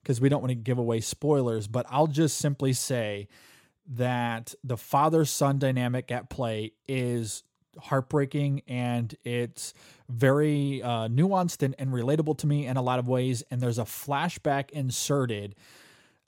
we don't want to give away spoilers, but I'll just simply say that the father son dynamic at play is heartbreaking and it's very uh, nuanced and, and relatable to me in a lot of ways and there's a flashback inserted